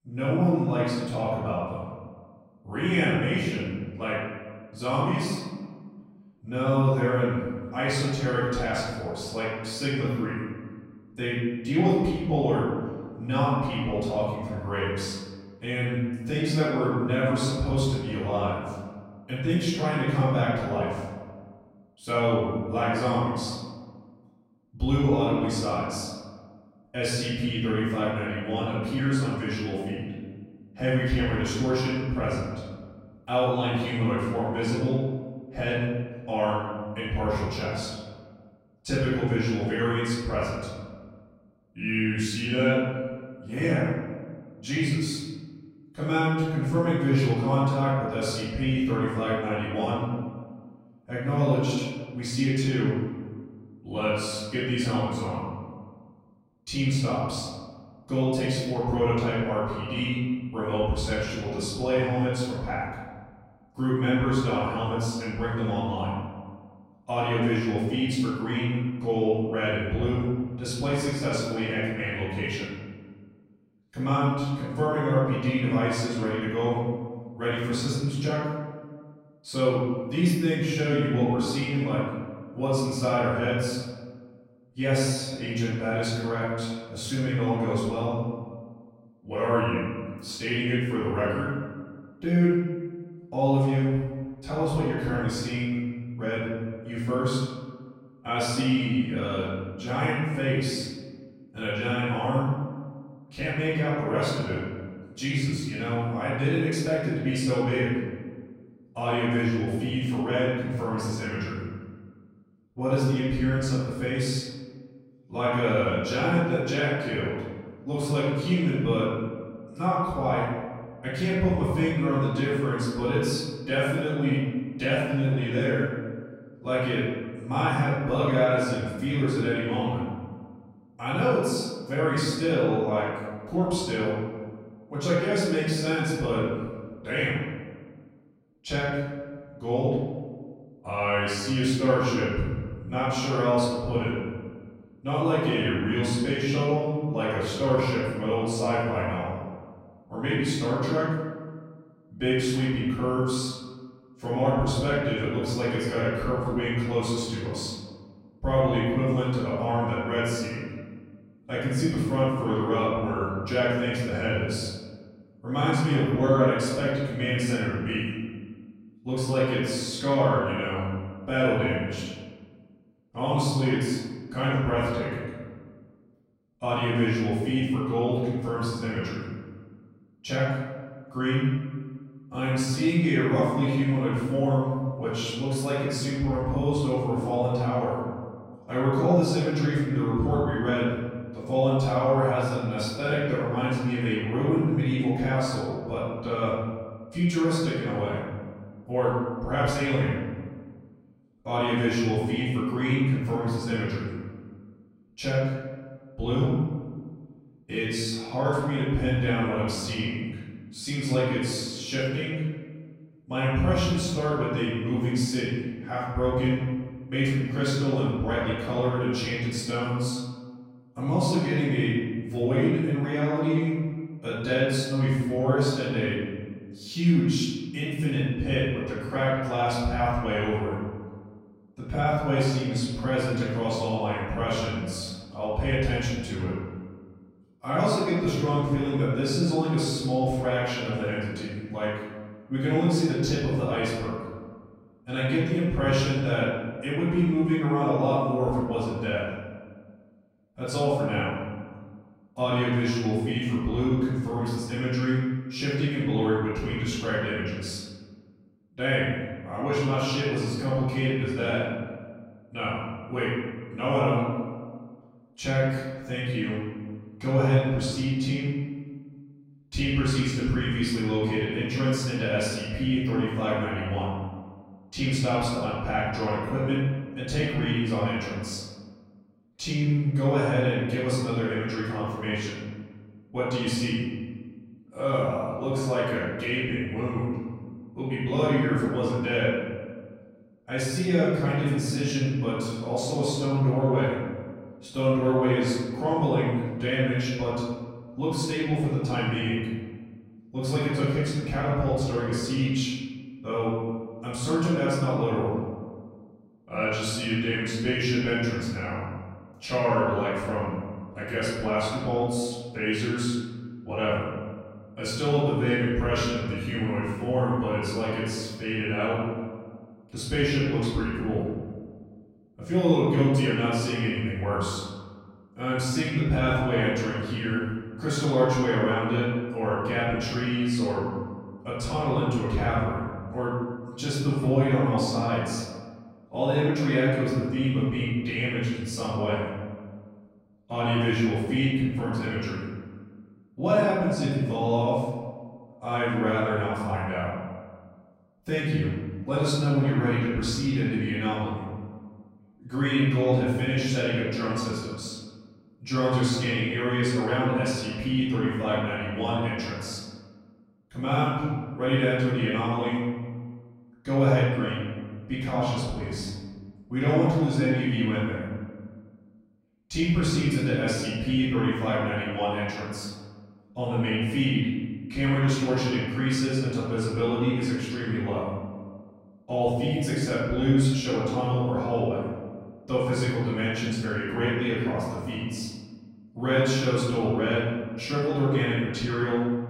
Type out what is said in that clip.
No one likes to talk about them. Reanimation? Like zombies? No, they're an isoteric task force like sigma 3 they deal with people or not people talking from graves and things that were never supposed to be alive and things trying to come back to life so like zombies blue audibly sighs scp 3591 appears on visual feed heavy camera distortion present outline humanoid form visible head arm in partial chest. Typical visual variants present. You see that? Yeah. Jesus. Command confirming visual contact with SCP 3591. Acknowledged. We see it too. Let's get these helmets on. Team stops. Gold takes four prototype RPD remote perceptual display helmets from pack. Group members don helmets and bring them online. Audio visual feeds for green, gold, red and blue display successfully at command location. Command, confirming RPD devices ready to go. Ready for systems check. So, these things show you what we're seeing like what's inside our heads. Yes, agent, that is correct. Assuming all goes well. What are you stating it for the record? Dude, all of you, tell us what you're currently seeing, red. You first? I see a giant face and a giant arm. Can't make out the rest of it. Jesus, you know, I didn't expect it to be so big. Audiovisual feed for Red confirms this imagery. What is the appearance of the face? Like a giant that Jack killed. Looks like a human, but not quite. I can't put my finger on the difference, but it's definitely, definitely there like it might have bug eyes and feelers at any moment. I know it's very still, like corpse still, which I guess makes sense, but damn. Check gold. I see a starship, not sure else to put it. Not like a real space shuttle, like a starship from an old sci-fi novel or maybe Star Trek. Big sweeping curves. From our perspective, it looks like it's got a curved wing closest to us, probably equivalent to the arm that Red's seeing. I can see the front further up where Jack thinks the head is. Reminds me of where I'd expect a command center to be. Looks like it's scarred, you know, battle damaged. Honestly, it's kind of breathtaking. Audiovisual feed for Gold confirms this imagery. Check. Green. I'm seeing a roughly humanoid form, which looks like it's superimposed over a fallen tower. I recall this imagery from the report we read. The fallen tower has an aesthetic that reminds me of a ruined medieval castle, but uh, futuristic in a way. Or perhaps alien. Audiovisual feed for Green confirms this imagery. Check. Blue? It's hard for me to pin down what I'm seeing seems like it's shifting my impressions start with a moving city half broken made from crystal and brightly colored enchanted stones i'm also getting a void in reality a dead snowy forest and a huge infinite pit with the cracked glass pathway over it. the pathway seems present across all my impressions i'll pay attention to it. I also get the strong feeling that this is only a small fraction of the entity, like, we can only see the tip of the iceberg. And I get the impression that it would be moving around a lot more if it wasn't dead. That's all for now. Audiovisual feed for Blue confirms this imagery, shifting and blurring between described images. Dang, I wish my shit was as complicated as that. No, wait, no, I don't. Check, thank you. Go ahead and proceed, team. Team proceeds to previously located entrance into SCP-3591. Team stops to unpack drawn equipment and take readings on entrance. Team, go ahead and give us another imagery confirmation. What do you see? Ugh, looks like a gaping wound. It would be bloodier if it wasn't dead. I see a kind of incision, but also a stone doorway. Stone doorway is crumbling, damaged, but looks stable for the time being. Looks like it took hits from catapults during a siege, though I'm certain that's not literal. I just see a damaged spaceship entrance now, charred like from, I guess, blaster bolts, phasers, whatever. I still have the vague impression of the humanoid form, but it's like it's faded out. The spaceship looks pretty cool. I feel a little guilty I'm not seeing anything worse. I'm seeing the pathway entering here, crystal archway around it, or a gap in trees, or a tunnel into a cavern, or just the void on all sides. All the imagery echoes the theme of being damaged in some way. Audiovisual feed confirms imagery. What happens if you fall off? I'd rather not find out. Thank you. Let us know when you're ready to proceed into the anomaly. Green and Gold have finished setting up drone systems. Drones are scanning areas around SCP 3591 entrance. Command, ready to enter the anomaly? Go ahead, Green. Be cautious, please. We don't want to lose any of you in there. Team proceeds into SCP 3591 entrance. On the main feed, camera distortion increases until visibility is extremely low. All feeds except blues show a tunnel or hallway. Though physical dimensions vary greatly across the feats. Red shows dull red, shriveled organic material,